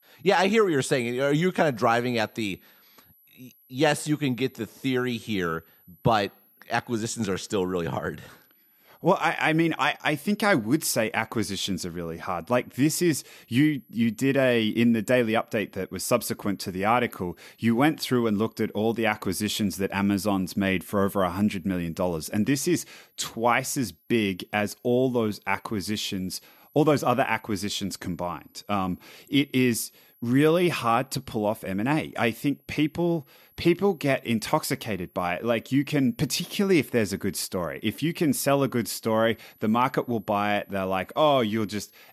yeah i hear what you're saying are you kind of driving at the yes you can get the theory here but acquisitions are still really hard well i, I mean I, I think i would say acquisitions are really hard like this is you you did a in the daily update that was subsequent to the article you went through and looked at all the acquisitions that amazon's made for over a hundred million dollars and this is twice as big as all those acquisitions all those other acquisitions combined um, it is Really hard to pull off M&A. I think people, people get intoxicated by it. Like you can, particularly if there's a good story, if you can sell a good story, the market will buy it. They're like, Oh, you'll just